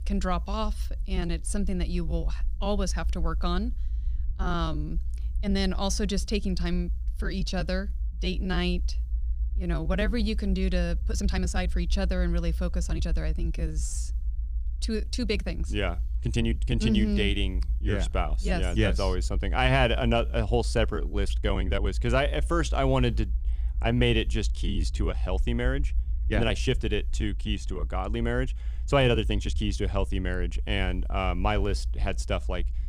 can drop off and it's something that you will always have to work on. Um, and then also just taking time for each other, date night, you know, whatever you can do to put some time aside for each other and really focus on each other, I think is two, two big things. Yeah. Continued continued mm-hmm. dating your yeah. spouse. Yes. Yeah, yes. that's always something. I had a, a whole separate list going that was because I at first I wanted to, I made it just keys to a healthy marriage. Yeah. and then I shifted it to keys to a godly marriage. So I had other things just keys to a healthy marriage, and uh, my list had stuff like